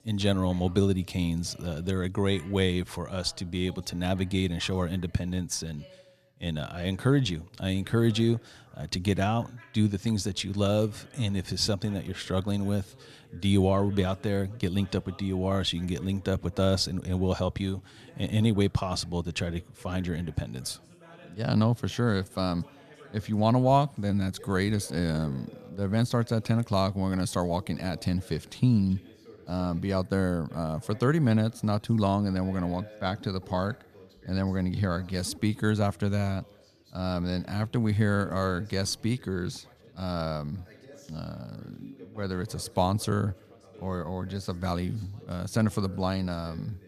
in general, mobility canes, uh, they're a great way for us to be able to navigate and show our independence and and uh, I encourage you. I encourage you uh, to get out, do the things that you love, and if it's something that you're struggling with, DUR will be out there, get linked up with DUR so you can get linked up with us and, and we'll help you in any way possible to try to find your independence. Yeah, know for sure. If um, if you want to walk, then that's great. It's, um, the event starts at ten o'clock. And we're gonna start walking at ten fifteen. Um, be out there uh, for thirty minutes, not too long, and then we're gonna walk back to the park. And then we're gonna hear our guest speakers after that. Um, and then after we hear our guest speakers, um, uh, whether it's a sponsor or or just a Valley uh, Center for the Blind um,